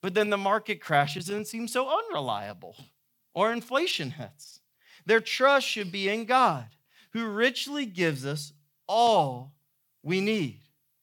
but then the market crashes and it seems so unreliable, or inflation hits. Their trust should be in God, who richly gives us all we need.